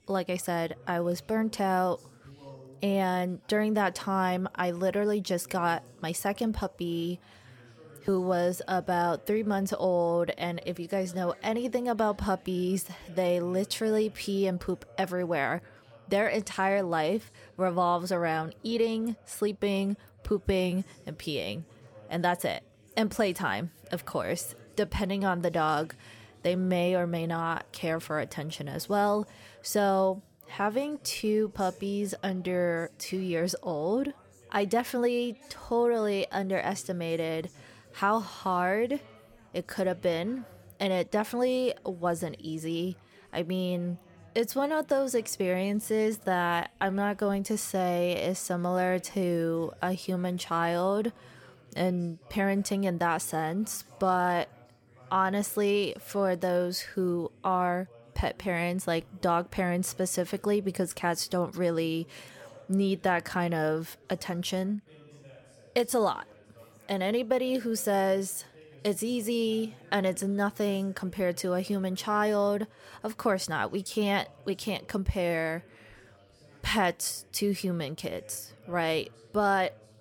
like I said, I was burnt out. And during that time, I literally just got my second puppy. Who was about three months old. And if you guys know anything about puppies, they literally pee and poop everywhere. Their entire life revolves around eating, sleeping, pooping, and peeing. And that's it. And playtime, of course, depending on the dog, they may or may not care for attention as well. So having two puppies under two years old, I definitely totally underestimated how hard it could have been. And it definitely wasn't easy. I mean, it's one of those experiences that I'm not going to say is similar to a human child and parenting in that sense. But honestly, for those who are pet parents, like dog parents specifically, because cats don't really need that kind of attention, it's a lot and anybody who says it's easy and it's nothing compared to a human child of course not we can't we can't compare pets to human kids right but